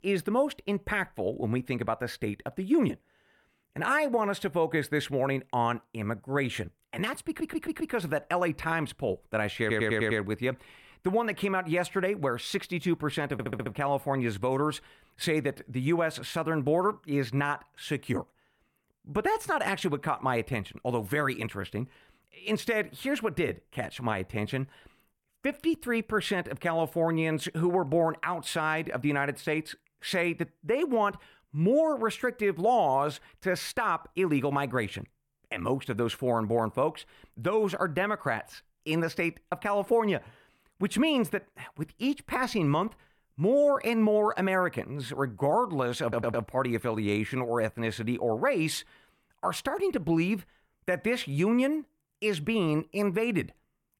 is the most impactful when we think about the state of the union. And I want us to focus this morning on immigration. And that's because of that LA Times poll that I shared with you, the one that came out yesterday where 62% of California's voters. Say that the U.S. southern border is not secure. But that's not actually what caught my attention, although very interesting. Instead, here's what did catch my attention 53% of Californians who were born outside of the United States say that they want more restrictive laws to stop illegal migration. And most of those foreign born folks, those are Democrats in the state of California, which means that with each passing month, more and more Americans, regardless of party affiliation or ethnicity or race, are starting to believe that this union is being invaded.